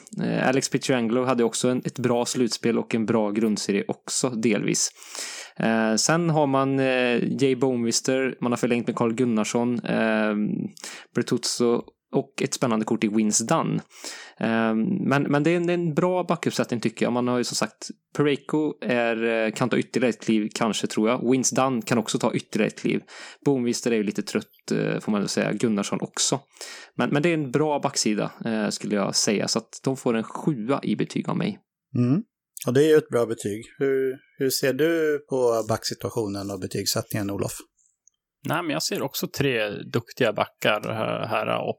Alex Pietrangelo hade också ett bra slutspel och en bra grundserie också delvis. Eh, sen har man eh, Jay Bonwister, man har förlängt med Karl Gunnarsson, eh, Brutuzzo och ett spännande kort i Wins eh, men, men det är en, en bra backuppsättning tycker jag. Man har ju som sagt, Perreiko kan ta ytterligare ett kliv kanske tror jag. Winsdan kan också ta ytterligare ett kliv. Bonwister är ju lite trött eh, får man väl säga. Gunnarsson också. Men, men det är en bra backsida eh, skulle jag säga. Så att de får en sjua i betyg av mig. Mm. Ja, det är ett bra betyg. Hur, hur ser du på backsituationen och betygssättningen, Olof? Nej, men jag ser också tre duktiga backar här